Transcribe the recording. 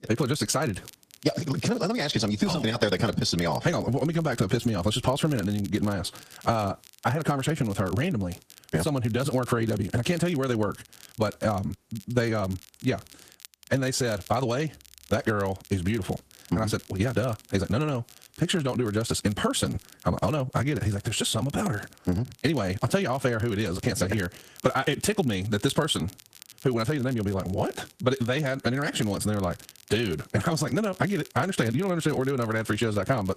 people are just excited. Yeah, can I, let me ask you something. You threw oh. something out there that kind of pisses me off. Hang on. Well, let me come back to piss me off. Let's just pause for a minute, and then you can get in my ass. Uh, I had a conversation with her randomly yeah. with someone who doesn't work for AEW. And I can't tell you where they work, but um, they, um, yeah. And they said, by the way, that girl is beautiful. Mm-hmm. And I said, well, yeah, duh. He's like, no, no, no pictures don't do her justice in person i'm like oh no i get it he's like there's just something about her mm-hmm. anyway i'll tell you off air who it is i can't say okay. here but I, it tickled me that this person who when i tell you the name you'll be like what but it, they had an interaction once and they were like dude and i was like no no i get it i understand you don't understand what we're doing over at adfree shows.com but